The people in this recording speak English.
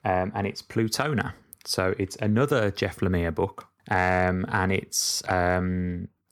um, and it's Plutona. So it's another Jeff Lemire book, um, and it's um,